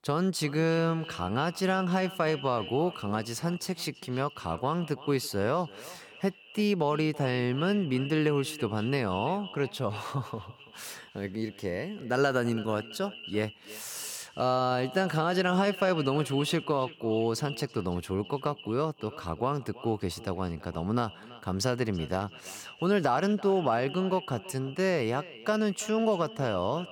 전 지금 강아지랑 하이파이브하고 강아지 산책시키며 가광 듣고 있어요. 햇띠 머리 닮은 민들레 홀씨도 봤네요. 그렇죠. 이렇게, 날아다니는 것 같죠? 예. 아, 일단 강아지랑 하이파이브 너무 좋으실 것 같고, 산책도 너무 좋을 것 같고요. 또 가광 듣고 계시다고 하니까 너무나 감사드립니다. 오늘 날은 또 맑은 것 같은데, 약간은 추운 것 같아요.